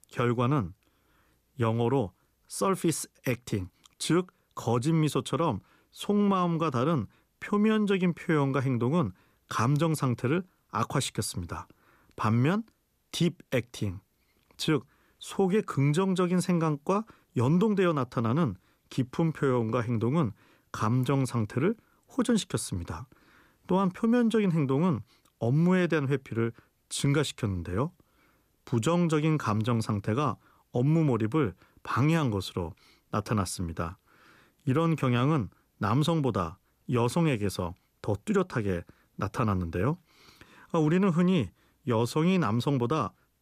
결과는 영어로 surface acting, 즉 거짓 미소처럼 속 마음과 다른 표면적인 표현과 행동은 감정 상태를 악화시켰습니다. 반면 deep acting, 즉 속의 긍정적인 생각과 연동되어 나타나는 깊은 표현과 행동은 감정 상태를 호전시켰습니다. 또한 표면적인 행동은 업무에 대한 회피를 증가시켰는데요. 부정적인 감정 상태가 업무 몰입을 방해한 것으로 나타났습니다. 이런 경향은 남성보다 여성에게서 더 뚜렷하게 나타났는데요. 우리는 흔히 여성이 남성보다